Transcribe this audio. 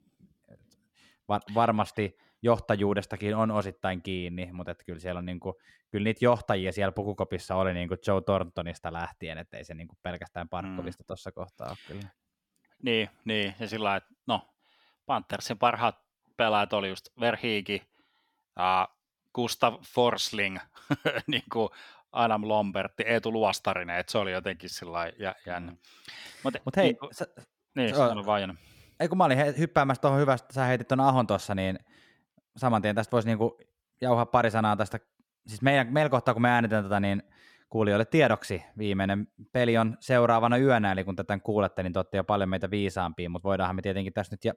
var, varmasti johtajuudestakin on osittain kiinni, mutta kyllä siellä on niinku, kyllä niitä johtajia siellä Pukukopissa oli niin kuin Joe Thorntonista lähtien, ettei se niinku pelkästään parkkovista mm. tuossa kohtaa ole kyllä. Niin, niin, ja sillä että no, Panthersin parhaat pelaajat oli just Verheigi, äh, Gustav Forsling, niin kuin Adam Lombertti, Eetu Luostarinen, että se oli jotenkin sellainen jännä. Mutta hei, ei, kun mä olin he, hyppäämässä tuohon hyvästä, sä heitit tuon ahon tuossa, niin samantien tästä voisi niinku jauhaa pari sanaa tästä, siis meidän, meillä kohtaa, kun me äänitän tätä, tota, niin Kuulijoille tiedoksi, viimeinen peli on seuraavana yönä, eli kun tätä kuulette, niin te jo paljon meitä viisaampia, mutta voidaanhan me tietenkin tässä nyt